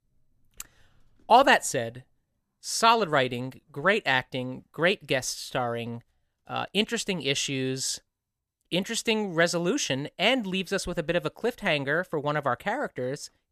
all that said solid writing great acting great guest starring uh, interesting issues interesting resolution and leaves us with a bit of a cliffhanger for one of our characters